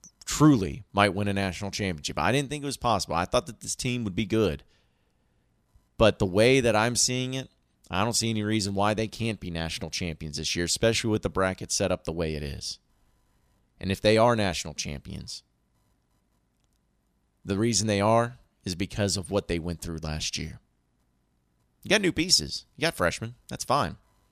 truly might win a national championship. I didn't think it was possible. I thought that this team would be good. But the way that I'm seeing it, I don't see any reason why they can't be national champions this year, especially with the bracket set up the way it is. And if they are national champions, the reason they are is because of what they went through last year. You got new pieces. You got freshmen. That's fine,